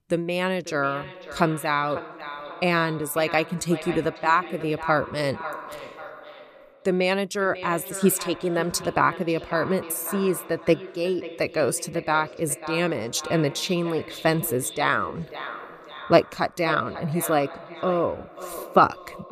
the manager comes out and is like, I can take you to the back of the apartment. The manager, as he's taking them to the back of the apartment, sees that the gate that goes to the back is damaged and the chain link fence is down, like cut down. And he's like, oh, fuck,